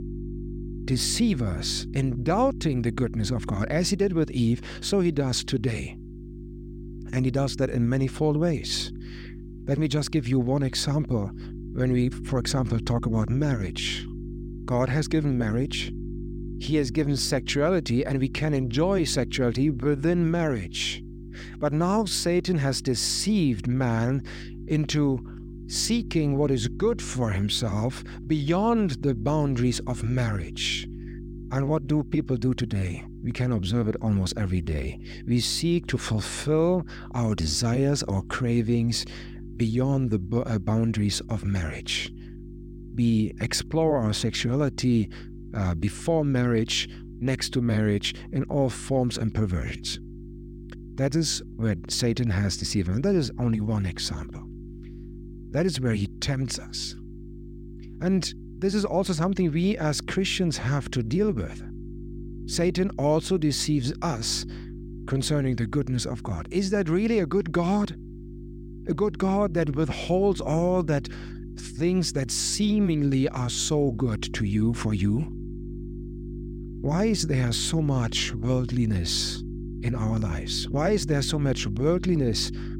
deceive us in doubting the goodness of God, as he did with Eve, so he does today. And he does that in manifold ways. Let me just give you one example when we, for example, talk about marriage. God has given marriage, He has given sexuality, and we can enjoy sexuality within marriage. But now Satan has deceived man into seeking what is good for himself beyond the boundaries of marriage. And what do people do today? We can observe it almost every day. we seek to fulfill our desires our cravings beyond the boundaries of marriage. We explore our sexuality uh, before marriage next to marriage in all forms and perversions that is where Satan has deceived and that is only one example that is where he tempts us and this is also something we as Christians have to deal with. Satan also deceives us concerning the goodness of God. Is that really a good God? A good God that withholds all that things that seemingly are so good to you for you? Why is there so much worldliness in our lives? Why is there so much worldliness